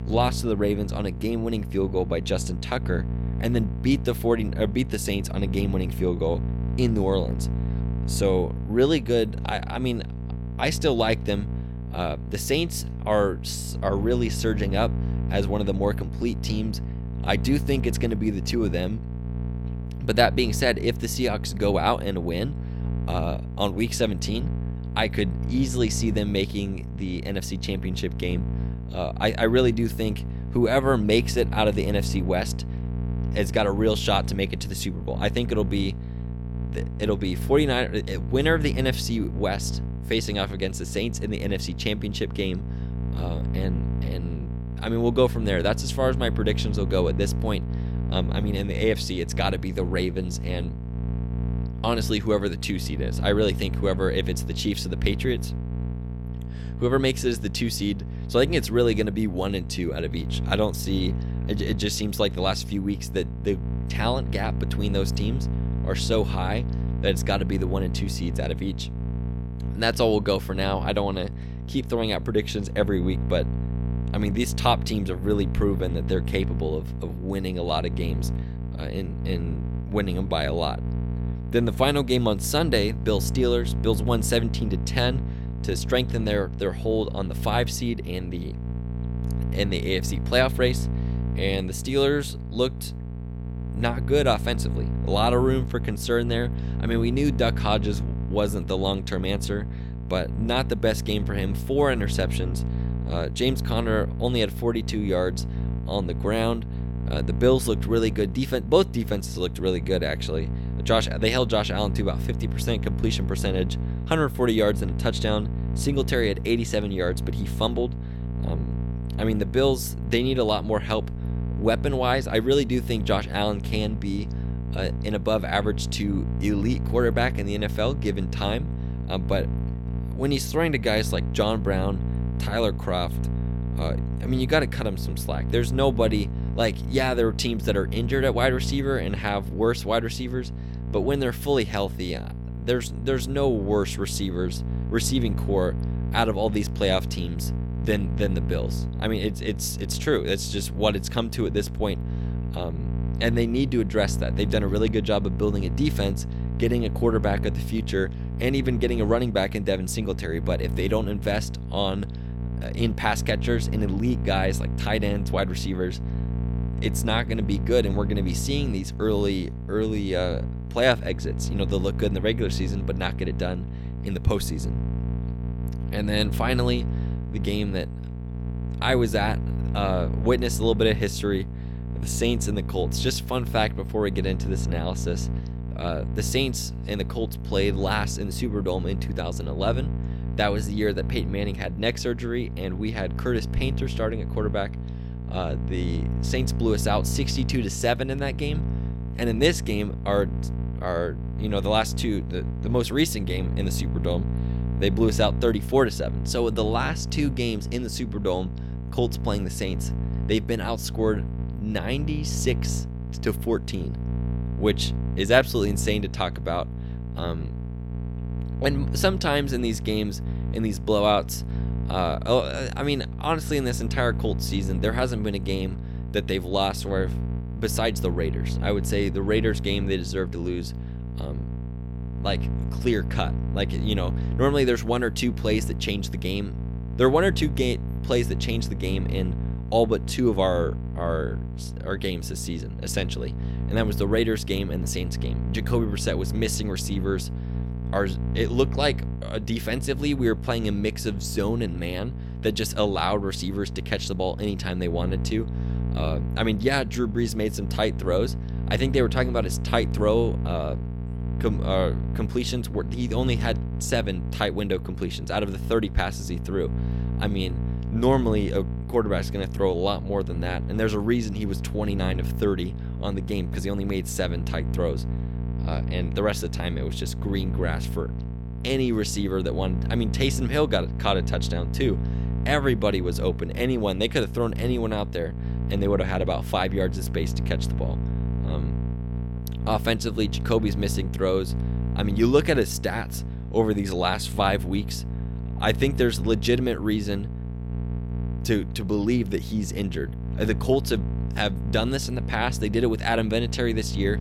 Lost to the Ravens on a game-winning field goal by Justin Tucker, and then beat the forty or beat the Saints on a game-winning field goal in New Orleans. So really good. I, I mean, I still like them. Uh, the Saints are are really surging up as one of the more complete teams. I do think it's going to be the two of them. But that being said, if the Seahawks go out and win uh, on Week 17, I could easily see them making the NFC Championship game. Uh, I, I really do think whoever makes it out of the NFC West has got a real shot to make it to the Super Bowl. I think it'll be the, it'll be 49 winner of the NFC West facing off against the Saints in the NFC Championship game, uh, and and I mean we'll go from there. That's as far as my predictions will go at this point. Um, I mean, in the AFC, it's got to be the Ravens and honestly, whoever the two seed is. I really think whoever, if it's the Chiefs or the Patriots, whoever makes it is the two seed. So I think it's really going to be one and two out of each. I don't see, it just seems like the last few weeks that the talent gap between those teams are so high that it's got to be the one and two seeds out of each. And that's all we'll go for now. I don't want to keep throwing out predictions every week, but. I mean, these top teams have really proven that they're capable of, of winning a lot of games uh, and, and winning them by a lot. Then the final game on Sunday, Bills Steelers. Bills won 17-10 to strengthen their, their hold on the five seed and the in the AFC playoff race. And the Steelers looked not good offensively. A lot of room for concern there. I mean, we knew Duck Hodges wasn't the long-term answer, but not the best game for him. Four interceptions. Uh, James Conner only had 42 yards on the ground. Uh, the Bills looked really good. Defense, both defenses looked really good, actually. Josh, they held Josh Allen to about 50% completion percentage, 140 yards and a touchdown. Singletary had 87 yards, but he fumbled. Um, I mean, the Bills they need a lot more help weapon-wise. I really do think Josh Allen can be uh, an above-average to elite quarterback in the NFL given time, uh, but when he's throwing to guys like John Brown. Tyler Croft uh, I mean you got to cut him some slack. There's nobody like yeah, there are teams that are injured at wide receiver and have worse wide receivers, but when they're fully healthy, uh, there's there's no worse receivers receiving core out of all these playoff teams than than the Bills. I mean, it's it's it's true. It's just what it's come to at this point. Um, and they need to address that. They've done a really good job of building a defense, getting a quarterback of the future, and even getting a running back in Devin Singletary, but if they don't invest on in pass catchers and elite guys like tight ends wide receivers it's not going to be good and we're going to be seeing these early early uh playoff exits you know they'll look good in the regular season but not get it done in the postseason and then finally the game that i was at uh witnessed a little bit of history the saints and the colts just a fun fact before we get into this analysis uh the saints and the colts played last in the superdome in 2011 that was the year that Peyton Manning had neck surgery and we had Curtis Painter starting at quarterback uh, the Saints blew us out 62 to 7 in that game and in this game our our you know the last two the, the most recent game in the Superdome they blew us out 34 to 7 so the last two games in the Superdome Colts playing the Saints they've been outscored 96 to 14 which is absolutely insane to talk about um, and sometimes in these games, in these blowouts, uh, I mean, honestly, in this entire Colts season, there hasn't been a game that they've lost, or have, besides the Raiders. I would say the Raiders game they deserve to lose, um, like clear cut. Like you know, normally there's one or two plays that change the game. There are one or two ga- plays that change the game in all but two of our our our games this season, essentially, and that was the Raiders game and the Saints game. Jacoby Brissett was missing receivers. It looked like defensively we were playing a mix of zone and man that just allowed receivers to catch the ball anytime they wanted to. Uh, I mean, yeah, Drew Brees made some tight throws. I think they were talking about his tight throw uh, com- uh, completions. Were, he only had seven tight window completions out of the 30 passes he threw. I mean, normally a quarterback is going to throw a lot more than that. And there's a reason he was 29 of 30 on the game because he only made seven tight throws. Uh, and the rest of the time, it was just green grass for any receiver that wanted. I mean, Taysom Hill got caught a touchdown too. Everybody was open. Anyone they could have thrown anyone out there, and they would have had about five yards of space to catch the ball. Um, offensively, Jacoby's missing throws. I mean, you look at his stats over these last five weeks. I think there's legitimate reason to to believe that he's injured. The Colts have have done this in the past. They did it with Adam Vinatieri this year.